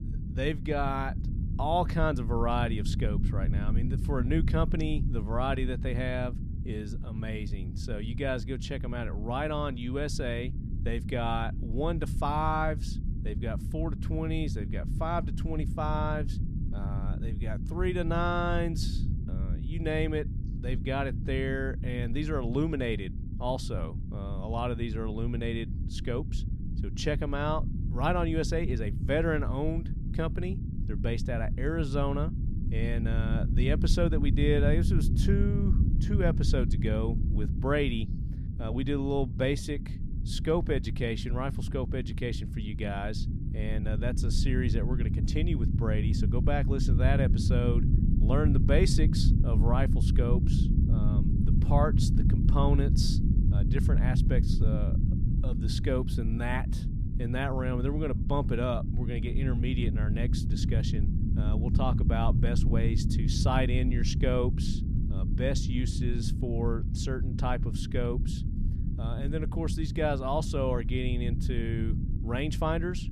they've got. All kinds of variety of scopes right now. I mean, for a new company, the variety that they have is amazing. So you guys go check them out at Right On USA. They've got one to fives, they've got four to twenties, they've got five to twenty fives, they've got three to nines. You name it, they've got it there. And these are illuminated. Also, uh, a lot of these are illuminated scopes. So check them out. Right On USA is a veteran-owned company. They're based out of Arizona. And uh, the episode that we did, I guess it was two, two episodes ago with Brady, uh, we did a little basic scope education, rifle scope education for you guys. And uh, that's a series that we're going to continue with Brady. So go back, listen to that episode, learn the basics of rifle scopes, um, the parts, the components, uh, different aspects uh, of the scopes, and that. In that realm, And then we're going to bump it up. We're going to get intermediate in our next discussion. Uh, we'll talk about best ways to sight in your scopes, uh, best uses for certain type of scopes, uh, and then of course these guys also are getting into range finders.